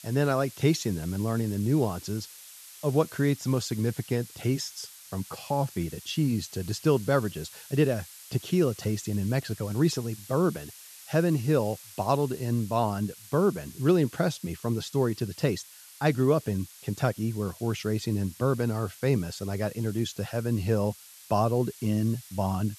And then I like tasting them and learning the nuances of what creates the most significant tastes from coffee to cheese to distilled beverages. I did a tequila tasting in Mexico and recently bourbon, Heaven Hill bottled in Bond bourbon it really impressed me from the story to the taste. I grew up in Kentucky where horse racing and bourbon are famous and I got introduced to Heaven Hill. Bottled in Bond